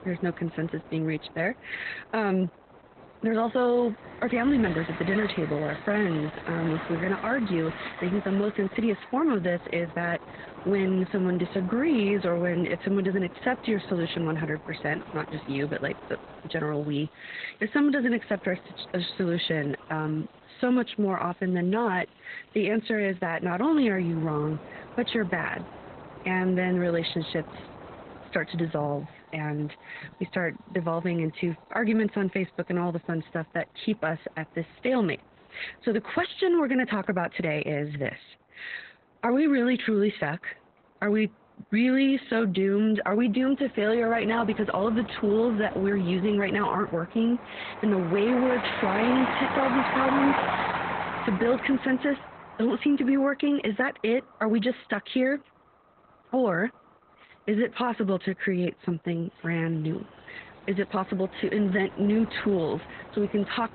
there's no consensus being reached there. Um, there's also, or family members at the dinner table our friends um, if we we're going to argue and i think the most insidious form of this is that when someone disagrees or when if someone doesn't accept your solution 100% not just you but like the, the general we if someone doesn't accept our, our solution um, so much more often than not the answer is that not only are you wrong but you're bad and then relationships Start to dissolve and we start devolving into arguments on Facebook and all the fun stuff that keep us at this stalemate. So, the question we're going to talk about today is this Are we really truly stuck? Are we really so doomed? Are we doomed to failure right now because all of the tools that we're using right now aren't working? And the way we're trying to solve these problems to build consensus don't seem to be working. Is that it? Are we just stuck here? Or is it possible to create something brand new? Is it possible to invent new tools so we can talk